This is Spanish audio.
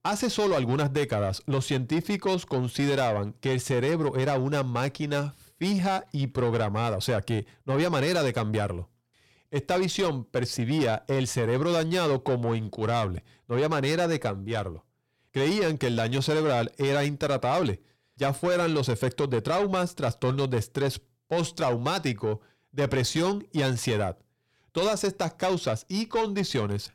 Hace solo algunas décadas los científicos consideraban que el cerebro era una máquina fija y programada, o sea, que no había manera de cambiarlo. Esta visión percibía el cerebro dañado como incurable, no había manera de cambiarlo creían que el daño cerebral era intratable, ya fueran los efectos de traumas, trastornos de estrés postraumático, depresión y ansiedad. Todas estas causas y condiciones